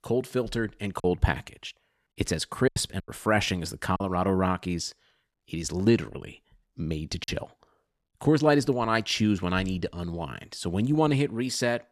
cold filtered, and cold packaged. It's as crisp and refreshing as the Colorado Rockies. It is literally made to chill. Coors Light is the one I choose when I need to unwind. So when you want to hit reset,